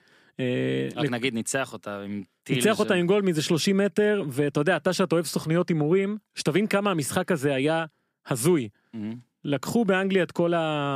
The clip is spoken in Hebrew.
רק אל... נגיד ניצח אותה עם ניצח טיל. ניצח אותה ש... עם גול מזה 30 מטר, ואתה יודע, אתה שאתה אוהב סוכניות הימורים, שתבין כמה המשחק הזה היה הזוי. Mm-hmm. לקחו באנגליה את כל